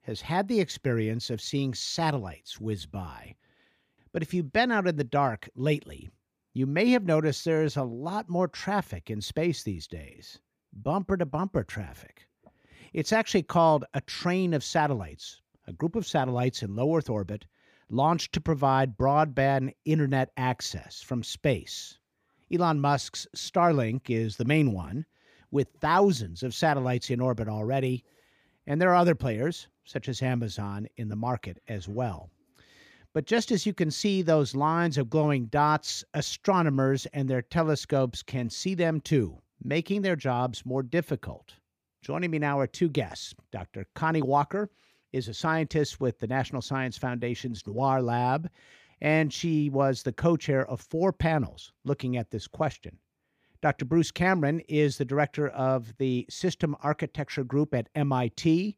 has had the experience of seeing satellites whiz by. But if you've been out in the dark lately, you may have noticed there is a lot more traffic in space these days bumper to bumper traffic. It's actually called a train of satellites, a group of satellites in low Earth orbit. Launched to provide broadband internet access from space. Elon Musk's Starlink is the main one, with thousands of satellites in orbit already. And there are other players, such as Amazon, in the market as well. But just as you can see those lines of glowing dots, astronomers and their telescopes can see them too, making their jobs more difficult. Joining me now are two guests Dr. Connie Walker. Is a scientist with the National Science Foundation's Noir Lab, and she was the co chair of four panels looking at this question. Dr. Bruce Cameron is the director of the System Architecture Group at MIT.